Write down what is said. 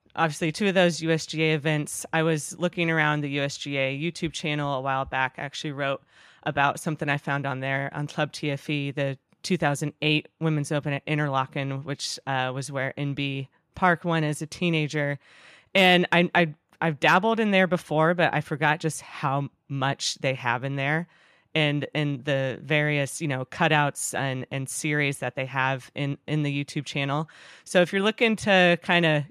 obviously, two of those USGA events. I was looking around the USGA YouTube channel a while back. Actually, wrote about something I found on there on Club TFE, the 2008 Women's Open at Interlaken, which uh, was where NB. Park one as a teenager, and I, I I've dabbled in there before, but I forgot just how much they have in there, and and the various you know cutouts and and series that they have in in the YouTube channel. So if you're looking to kind of